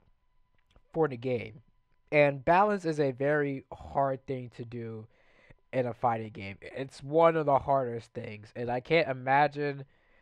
for the game and balance is a very hard thing to do in a fighting game it's one of the hardest things and i can't imagine